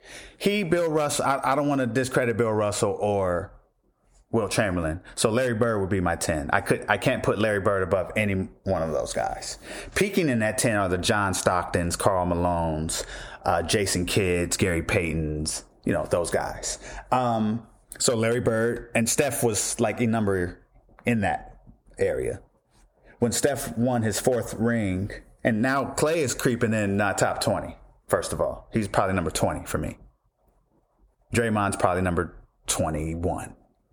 he, Bill Russell, I, I don't want to discredit Bill Russell or Will Chamberlain. So Larry Bird would be my 10. I could, I can't put Larry Bird above any one of those guys. Peaking in that 10 are the John Stockton's, Carl Malone's, uh, Jason Kidd's, Gary Payton's, you know, those guys. Um, so Larry Bird and Steph was like a number in that area. When Steph won his fourth ring, and now Clay is creeping in uh, top 20, first of all. He's probably number 20 for me. Draymond's probably number 21.